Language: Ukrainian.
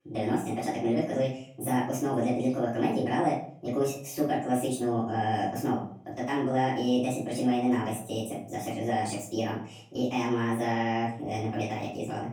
90-ті, початок нульових, коли за основу для підліткових комедій брали. Якусь суперкласичну е- основу. Тобто там була і 10 причин моєї ненависті. Це за, за Шекспіром, і Емма, за... не пам'ятаю, як її звали.